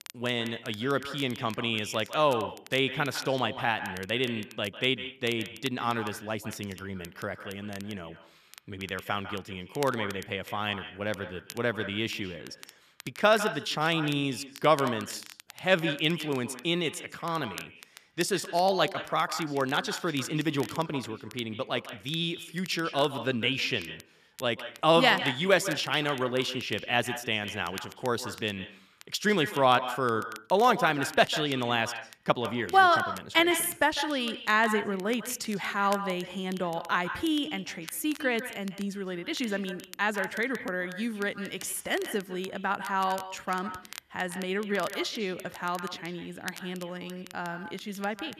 when a European company is like, oh, they kind of stole my patent or they didn't like they they didn't honor this licensing agreement correctly. And then, you know, maybe they're found guilty in court or maybe they pay a fine or whatever the whatever the issue is. Because of the Chinese government's heavy influence in its economy, this is all like a proxy war, not just for these individual companies who are competing, but like the future of the nation. Like of yeah. the US and China relationship as it stands now, which of course has been extremely fraught for a long time, and especially in the last couple of years well, in the Trump administration. And especially as it relates to how they handle IP and trade secrets and these related issues. I mean, as our trade reporter, you've written extensively about how Trump has made a real issue of how the Chinese are handling um, issues of IP.